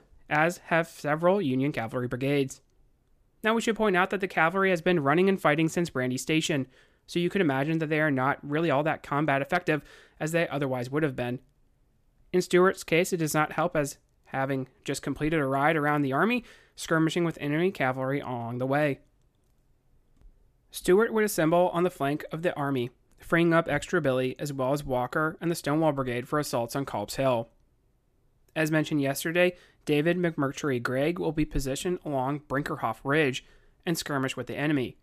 as have several union cavalry brigades now we should point out that the cavalry has been running and fighting since Brandy Station so you could imagine that they are not really all that combat effective as they otherwise would have been in Stuart's case it does not help as Having just completed a ride around the army, skirmishing with enemy cavalry along the way. Stuart would assemble on the flank of the army, freeing up extra Billy as well as Walker and the Stonewall Brigade for assaults on Culp's Hill. As mentioned yesterday, David McMurtry Gregg will be positioned along Brinkerhoff Ridge and skirmish with the enemy.